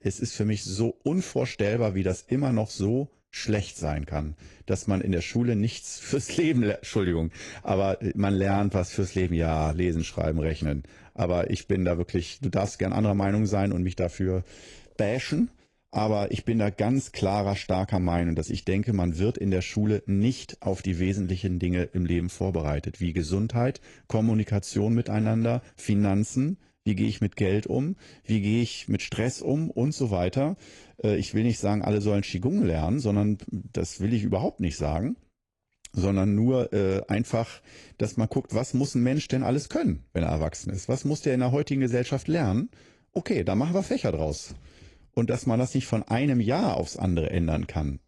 es ist für mich so unvorstellbar, wie das immer noch so schlecht sein kann, dass man in der Schule nichts fürs Leben lernt. Entschuldigung, aber man lernt was fürs Leben. Ja, lesen, schreiben, rechnen. Aber ich bin da wirklich, du darfst gern anderer Meinung sein und mich dafür bashen. Aber ich bin da ganz klarer, starker Meinung, dass ich denke, man wird in der Schule nicht auf die wesentlichen Dinge im Leben vorbereitet. Wie Gesundheit, Kommunikation miteinander, Finanzen, wie gehe ich mit Geld um, wie gehe ich mit Stress um und so weiter. Ich will nicht sagen, alle sollen Qigong lernen, sondern das will ich überhaupt nicht sagen, sondern nur einfach, dass man guckt, was muss ein Mensch denn alles können, wenn er erwachsen ist? Was muss der in der heutigen Gesellschaft lernen? Okay, da machen wir Fächer draus. Und dass man das nicht von einem Jahr aufs andere ändern kann,